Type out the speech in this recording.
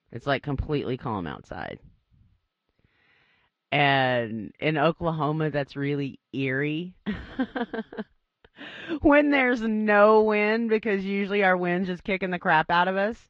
it's like completely calm outside, and in Oklahoma, that's really eerie when there's no wind because usually our wind's just kicking the crap out of us,